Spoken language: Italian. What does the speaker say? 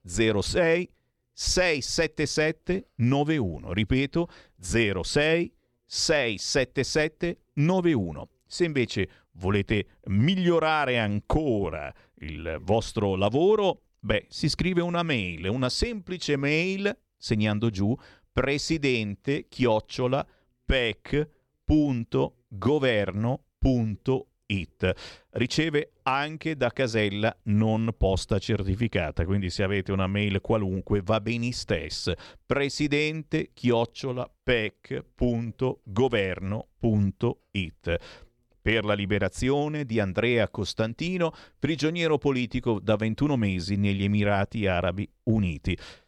06-677-91, ripeto 06-677-91. Se invece. Volete migliorare ancora il vostro lavoro? Beh, si scrive una mail, una semplice mail segnando giù presidente chiocciola Riceve anche da casella non posta certificata, quindi se avete una mail qualunque va bene Presidente chiocciola per la liberazione di Andrea Costantino, prigioniero politico da 21 mesi negli Emirati Arabi Uniti.